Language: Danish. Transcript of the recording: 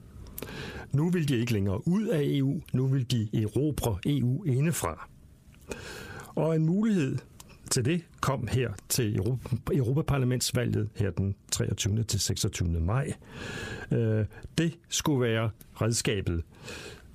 Nu vil de ikke længere ud af EU, nu vil de erobre EU indefra. Og en mulighed til det, Kom her til Europaparlamentsvalget her den 23. til 26. maj. Det skulle være redskabet.